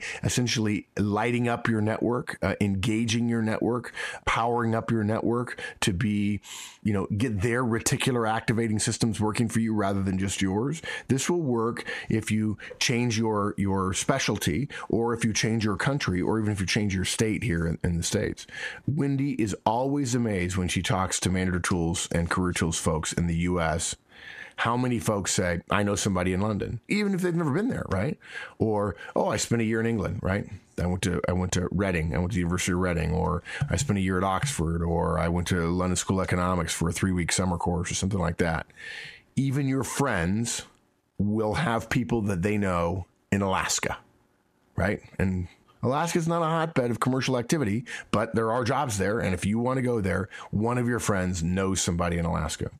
essentially lighting up your network uh, engaging your network powering up your network to be you know, get their reticular activating systems working for you rather than just yours. This will work if you change your your specialty or if you change your country or even if you change your state here in, in the States. Wendy is always amazed when she talks to manager tools and career tools folks in the US, how many folks say, I know somebody in London, even if they've never been there, right? Or, oh, I spent a year in England, right? I went to I went to Reading. I went to the University of Reading, or I spent a year at Oxford, or I went to London School of Economics for a three week summer course, or something like that. Even your friends will have people that they know in Alaska, right? And Alaska is not a hotbed of commercial activity, but there are jobs there. And if you want to go there, one of your friends knows somebody in Alaska.